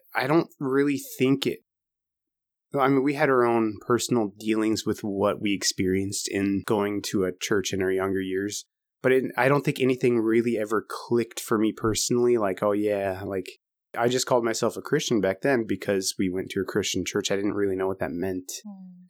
i don't really think it I mean, we had our own personal dealings with what we experienced in going to a church in our younger years. But it, I don't think anything really ever clicked for me personally. Like, oh, yeah, like I just called myself a Christian back then because we went to a Christian church. I didn't really know what that meant.